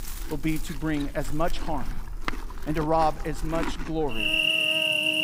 will be to bring as much harm and to rob as much glory